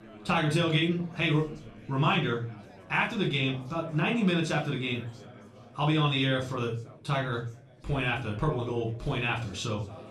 Tiger tailgating. Hey, re- reminder: after the game, about ninety minutes after the game, I'll be on the air for the Tiger Point after, the Purple and Gold Point after. So